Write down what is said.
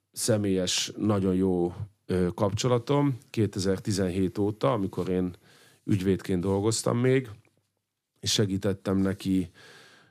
személyes, nagyon jó ö, kapcsolatom. 2017 óta, amikor én ügyvédként dolgoztam még, és segítettem neki